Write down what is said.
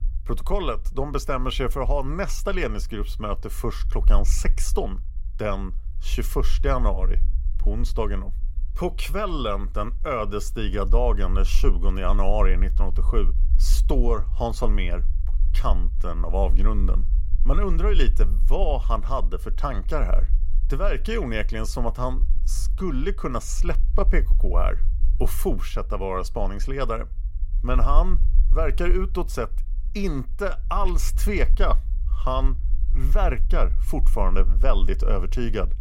protokollet. De bestämmer sig för att ha nästa ledningsgruppsmöte först klockan 16 den 21 januari. På, onsdagen på kvällen den ödesdigra dagen den 20 januari 1987 står Hans Holmér på kanten av avgrunden. Man undrar ju lite vad han hade för tankar här. Det verkar ju onekligen som att han skulle kunna släppa PKK här och fortsätta vara spaningsledare. Men han verkar utåt sett inte alls tveka. Han verkar fortfarande väldigt övertygad